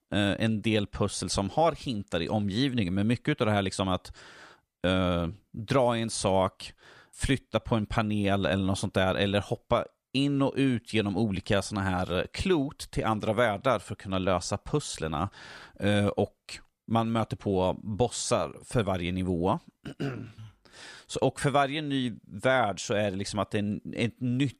eh, en del pussel som har hintar i omgivningen, men mycket av det här liksom att eh, dra i en sak, flytta på en panel eller något sånt där, eller hoppa in och ut genom olika sådana här klot till andra världar för att kunna lösa pusslerna. Och man möter på bossar för varje nivå. så, och för varje ny värld så är det liksom att det är ett